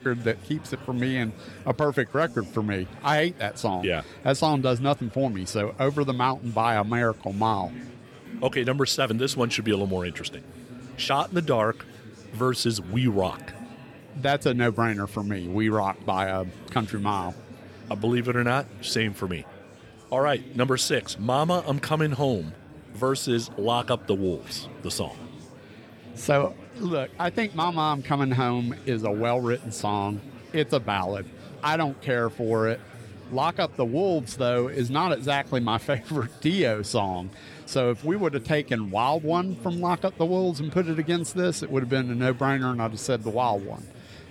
that keeps it for me and a perfect record for me. I hate that song. Yeah, that song does nothing for me. So over the mountain by a miracle mile. Okay, number seven. This one should be a little more interesting. Shot in the dark versus We Rock. That's a no-brainer for me. We Rock by a country mile. I believe it or not. Same for me. All right, number six. Mama, I'm coming home versus Lock up the Wolves. The song so look i think my mom coming home is a well-written song it's a ballad i don't care for it lock up the wolves though is not exactly my favorite dio song so if we would have taken wild one from lock up the wolves and put it against this it would have been a no brainer and i'd have said the wild one